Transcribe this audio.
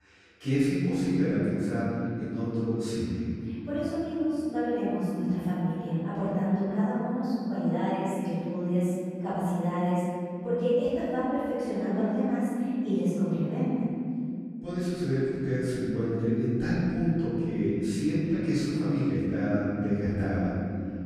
que es imposible de alcanzar en otro sitio. Por eso, amigos, valoremos nuestra familia, aportando cada uno sus cualidades, virtudes, capacidades, porque éstas van perfeccionando a los demás y les complementan. Puede suceder que usted se encuentre en tal punto que sienta que su familia está desgastada,